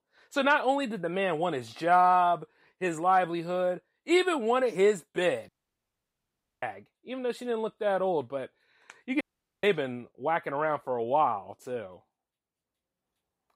so not only did the man want his job, his livelihood, even wanted his bed bag, even though she didn't look that old, but you could they've been whacking around for a while too,